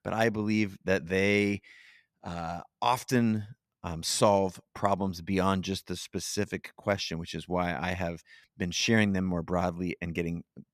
but I believe that they uh, often um, solve problems beyond just the specific question, which is why I have been sharing them more broadly and getting,